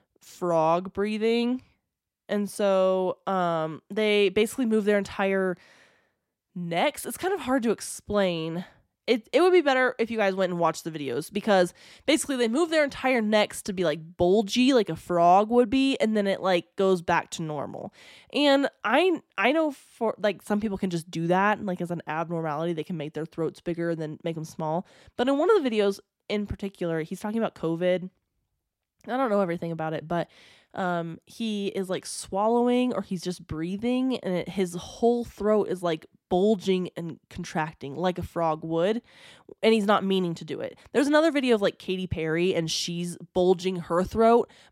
frog breathing. And so um, they basically move their entire necks. It's kind of hard to explain. It, it would be better if you guys went and watched the videos because basically they move their entire necks to be like bulgy, like a frog would be, and then it like goes back to normal. And I, I know for like some people can just do that, and like as an abnormality, they can make their throats bigger and then make them small. But in one of the videos in particular, he's talking about COVID. I don't know everything about it, but um he is like swallowing or he's just breathing and it, his whole throat is like bulging and contracting like a frog would and he's not meaning to do it. There's another video of like Katy Perry and she's bulging her throat,